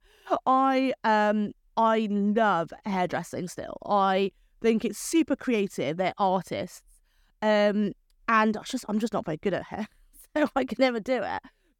I love hairdressing still i think it's super creative they're artists um, and just, i'm just not very good at hair so i can never do it